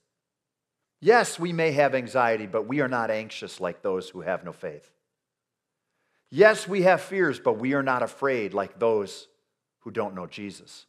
Yes, we may have anxiety, but we are not anxious like those who have no faith. Yes, we have fears, but we are not afraid like those who don't know Jesus.